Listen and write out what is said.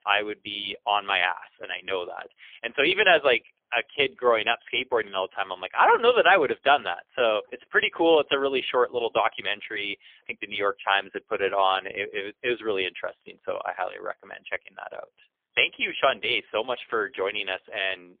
i would be on my ass and i know that and so even as like a kid growing up skateboarding all the time i'm like i don't know that i would have done that so it's pretty cool it's a really short little documentary i think the new york times had put it on it, it, it was really interesting so i highly recommend checking that out thank you sean day so much for joining us and